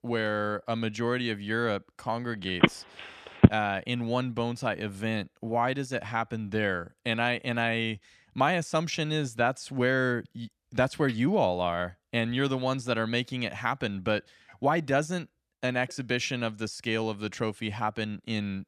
where a majority of Europe congregates? Uh, in one bonsai event, why does it happen there? And I, and I, my assumption is that's where y- that's where you all are, and you're the ones that are making it happen. But why doesn't an exhibition of the scale of the trophy happen in